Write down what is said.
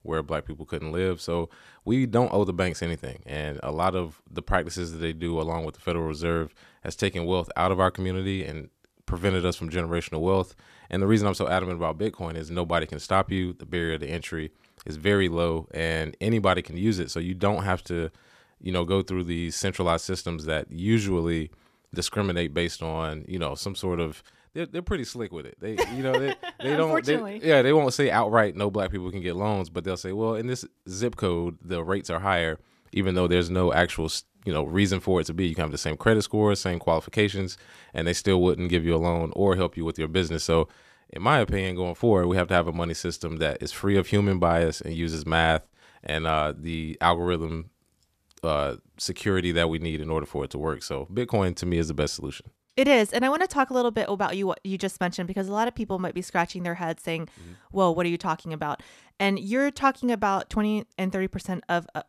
where black people couldn't live so we don't owe the banks anything and a lot of the practices that they do along with the federal reserve has taken wealth out of our community and prevented us from generational wealth and the reason i'm so adamant about bitcoin is nobody can stop you the barrier to entry is very low and anybody can use it so you don't have to you know go through these centralized systems that usually discriminate based on you know some sort of they're, they're pretty slick with it they, you know they, they don't Unfortunately. They, yeah they won't say outright no black people can get loans but they'll say well in this zip code the rates are higher even though there's no actual you know reason for it to be you can have the same credit score, same qualifications and they still wouldn't give you a loan or help you with your business So in my opinion going forward we have to have a money system that is free of human bias and uses math and uh, the algorithm uh, security that we need in order for it to work so Bitcoin to me is the best solution it is and i want to talk a little bit about you, what you just mentioned because a lot of people might be scratching their heads saying mm-hmm. "Whoa, what are you talking about and you're talking about 20 and 30 percent of